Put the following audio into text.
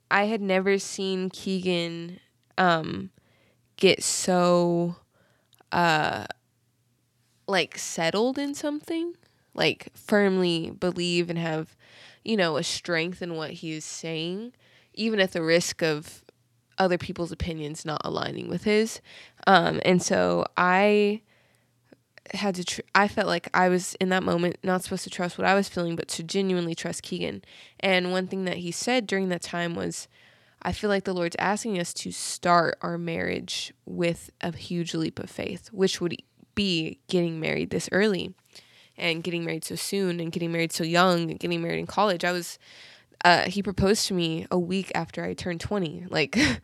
I had never seen Keegan um get so uh like, settled in something, like, firmly believe and have, you know, a strength in what he is saying, even at the risk of other people's opinions not aligning with his. Um, And so I had to, tr- I felt like I was in that moment not supposed to trust what I was feeling, but to genuinely trust Keegan. And one thing that he said during that time was, I feel like the Lord's asking us to start our marriage with a huge leap of faith, which would be getting married this early and getting married so soon and getting married so young and getting married in college i was uh, he proposed to me a week after i turned 20 like